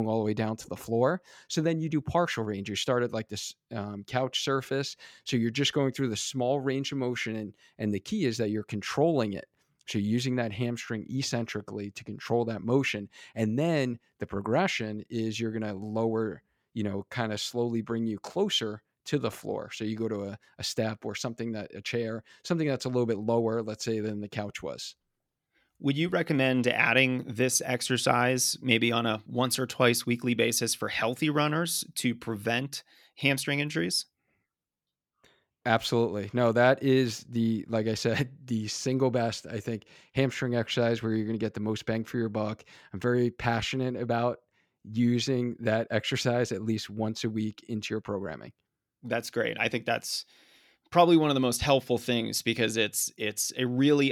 all the way down to the floor. So then you do partial range. You start at like this um, couch surface. So you're just going through the small range of motion and, and the key is that you're controlling it. So you're using that hamstring eccentrically to control that motion. And then the progression is you're gonna lower, you know, kind of slowly bring you closer to the floor. So you go to a, a step or something that a chair, something that's a little bit lower, let's say than the couch was. Would you recommend adding this exercise, maybe on a once or twice weekly basis for healthy runners to prevent hamstring injuries? Absolutely. No, that is the, like I said, the single best, I think, hamstring exercise where you're going to get the most bang for your buck. I'm very passionate about using that exercise at least once a week into your programming. That's great. I think that's. Probably one of the most helpful things because it's it's a really